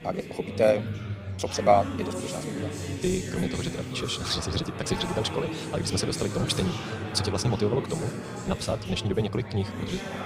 a kde pochopíte, co třeba je to skutečná svoboda. Ty, kromě toho, že teda píšeš, že jsi tak jsi ředitel školy, ale když jsme se dostali k tomu čtení, co tě vlastně motivovalo k tomu, napsat v dnešní době několik knih, protože